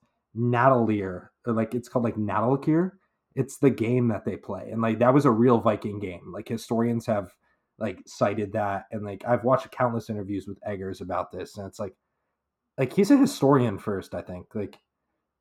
natalier like it's called like natalikir it's the game that they play and like that was a real viking game like historians have like cited that and like i've watched countless interviews with eggers about this and it's like like he's a historian first i think like